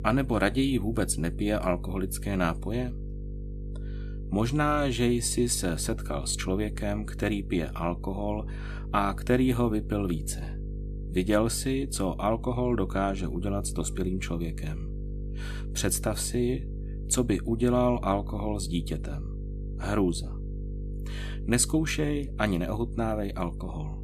anebo raději vůbec nepije alkoholické nápoje? Možná, že jsi se setkal s člověkem, který pije alkohol a který ho vypil více. Viděl si, co alkohol dokáže udělat s dospělým člověkem. Představ si, co by udělal alkohol s dítětem. Hrůza. Neskoušej ani neohutnávej alkohol.